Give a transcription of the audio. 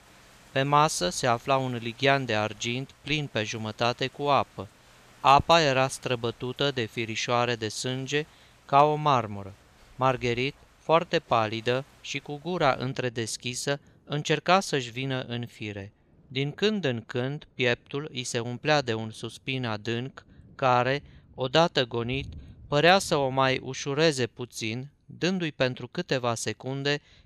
Pe masă se afla un lighean de argint plin pe jumătate cu apă, Apa era străbătută de firișoare de sânge ca o marmură. Margherit, foarte palidă și cu gura deschisă, încerca să-și vină în fire. Din când în când, pieptul îi se umplea de un suspin adânc, care, odată gonit, părea să o mai ușureze puțin, dându-i pentru câteva secunde